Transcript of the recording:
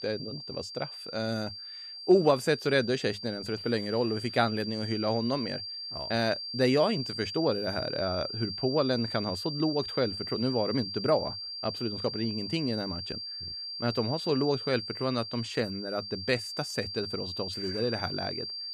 ändå inte det var straff. Uh, oavsett så räddade Tjechny den, så det spelar ingen roll och vi fick anledning att hylla honom mer. Ja. Uh, det jag inte förstår i det här är uh, hur Polen kan ha så lågt självförtroende. Nu var de inte bra, absolut, de skapade ingenting i den här matchen. Men att de har så lågt självförtroende att de känner att det bästa sättet för oss att ta oss vidare i det här läget